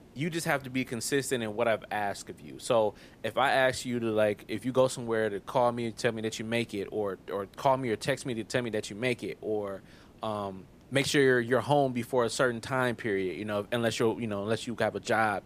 You just have to be consistent in what I've asked of you. So if I ask you to like, if you go somewhere to call me and tell me that you make it, or or call me or text me to tell me that you make it, or um, make sure you're you're home before a certain time period, you know, unless you're you know unless you have a job